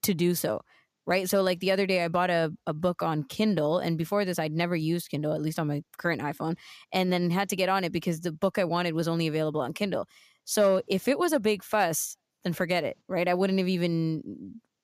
to do so right so like the other day i bought a, a book on kindle and before this i'd never used kindle at least on my current iphone and then had to get on it because the book i wanted was only available on kindle so if it was a big fuss then forget it right i wouldn't have even